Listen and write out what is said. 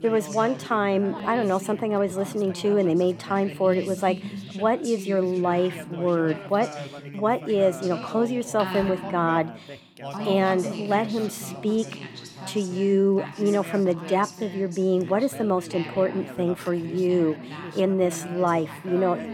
there was one time i don't know something i was listening to and they made time for it it was like what is your life word what what is you know close yourself in with god and let him speak to you you know from the depth of your being what is the most important thing for you in this life you know